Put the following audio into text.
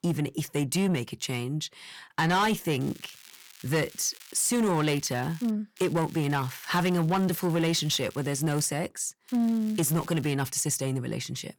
even if they do make a change. And I think that sooner or later, mm. it won't be enough. Having a wonderful relationship where there's no sex mm. is not going to be enough to sustain the relationship.